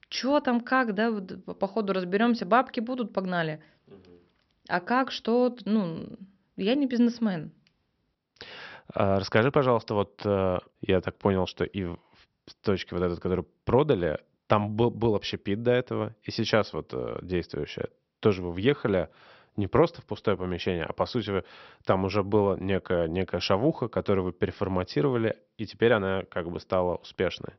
Чего там как, да? Вот, по ходу разберемся, бабки будут, погнали. Mm-hmm. А как, что? Ну, я не бизнесмен. А, расскажи, пожалуйста, вот я так понял, что и в, в точке вот этой, которую продали, там был вообще пид до этого, и сейчас вот действующая тоже вы въехали. Не просто в пустое помещение, а, по сути, там уже была некая, некая шавуха, которую вы переформатировали, и теперь она как бы стала успешной.